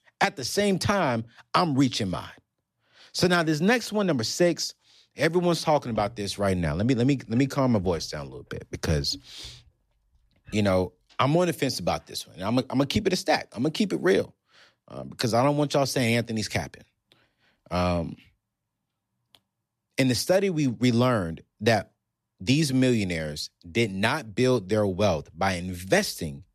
at the same time i'm reaching mine so now this next one number six everyone's talking about this right now let me let me let me calm my voice down a little bit because you know i'm on the fence about this one i'm, I'm gonna keep it a stack i'm gonna keep it real uh, because i don't want y'all saying anthony's capping um, in the study we, we learned that these millionaires did not build their wealth by investing